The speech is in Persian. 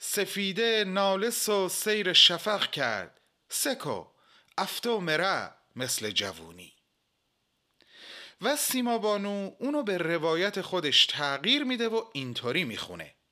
سفیده نالس و سیر شفق کرد سکو و مرا مثل جوونی و سیما بانو اونو به روایت خودش تغییر میده و اینطوری میخونه